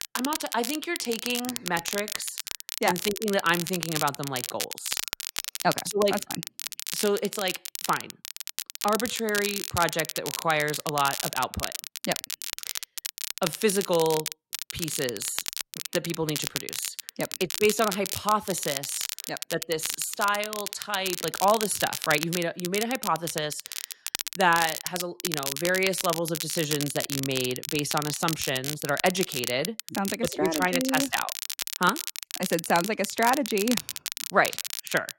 I'm not t- i think you're taking metrics yeah. and thinking that i'm thinking about them like goals okay so like, that's fine so it's like fine arbitrary project that requires a lot of output Yep. of physical pieces that people need to produce yep it's based on a hypothesis yep. that this style type like all this stuff right you've made a you made a hypothesis. That has a you know various levels of decisions that you made based on assumptions that are educated. Sounds like that a strategy. You're trying to test out, huh? I said sounds like a strategy, right? Sure.